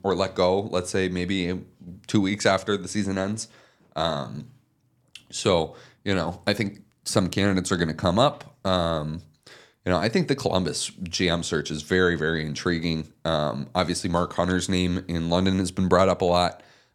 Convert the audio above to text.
or let go. Let's say maybe two weeks after the season ends. Um, so, you know, I think some candidates are going to come up. Um, you know, I think the Columbus GM search is very, very intriguing. Um, obviously Mark Hunter's name in London has been brought up a lot.